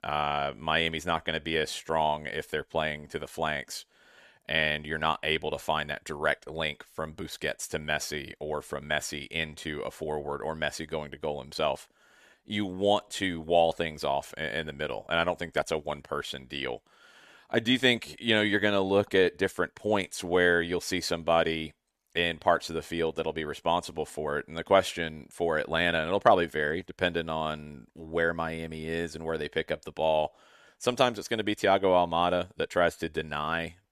Uh, Miami's not going to be as strong if they're playing to the flanks. And you're not able to find that direct link from Busquets to Messi or from Messi into a forward or Messi going to goal himself. You want to wall things off in the middle, and I don't think that's a one-person deal. I do think you know you're going to look at different points where you'll see somebody in parts of the field that'll be responsible for it. And the question for Atlanta, and it'll probably vary depending on where Miami is and where they pick up the ball. Sometimes it's going to be Thiago Almada that tries to deny.